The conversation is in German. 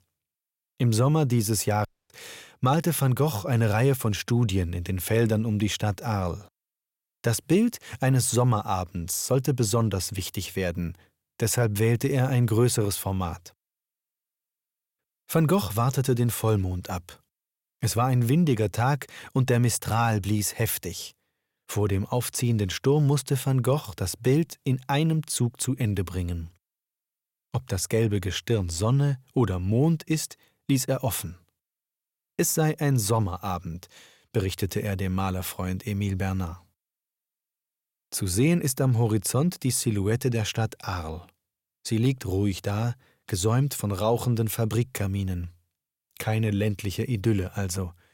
Im Sommer dieses Jahres malte Van Gogh eine Reihe von Studien in den Feldern um die Stadt Arles. Das Bild eines Sommerabends sollte besonders wichtig werden, deshalb wählte er ein größeres Format. Van Gogh wartete den Vollmond ab. Es war ein windiger Tag und der Mistral blies heftig. Vor dem aufziehenden Sturm musste van Gogh das Bild in einem Zug zu Ende bringen. Ob das gelbe Gestirn Sonne oder Mond ist, ließ er offen. Es sei ein Sommerabend, berichtete er dem Malerfreund Emil Bernard. Zu sehen ist am Horizont die Silhouette der Stadt Arles. Sie liegt ruhig da, gesäumt von rauchenden Fabrikkaminen. Keine ländliche Idylle also.